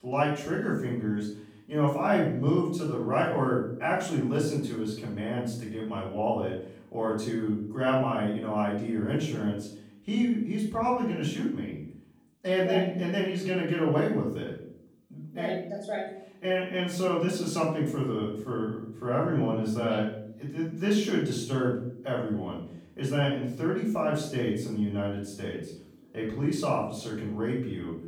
light trigger fingers you know if i move to the right or actually listen to his commands to get my wallet or to grab my you know id or insurance he he's probably going to shoot me and right. then and then he's going to get away with it right. And, that's right and and so this is something for the for for everyone is that it, this should disturb everyone is that in 35 states in the united states A police officer can rape you